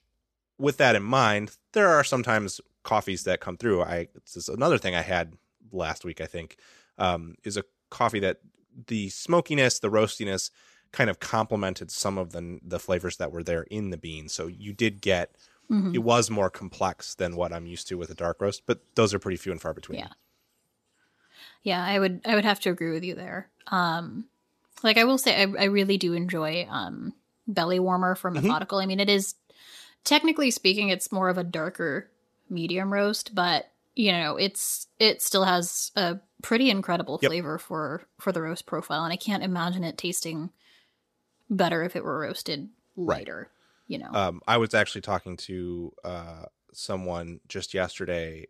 with that in mind there are sometimes coffees that come through i this is another thing i had last week i think um is a coffee that the smokiness the roastiness kind of complemented some of the the flavors that were there in the bean so you did get mm-hmm. it was more complex than what i'm used to with a dark roast but those are pretty few and far between yeah yeah, i would I would have to agree with you there um like I will say I, I really do enjoy um belly warmer for methodical mm-hmm. I mean it is technically speaking it's more of a darker medium roast but you know it's it still has a pretty incredible flavor yep. for for the roast profile and I can't imagine it tasting better if it were roasted lighter right. you know um, I was actually talking to uh someone just yesterday